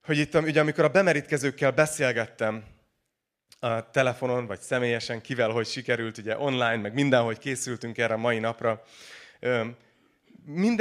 hogy itt, ugye, amikor a bemerítkezőkkel beszélgettem, a telefonon, vagy személyesen, kivel, hogy sikerült, ugye online, meg mindenhol, hogy készültünk erre a mai napra.